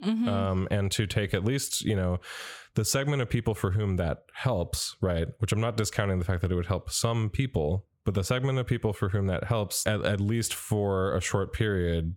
mm-hmm. um and to take at least you know the segment of people for whom that helps right which i'm not discounting the fact that it would help some people but the segment of people for whom that helps at, at least for a short period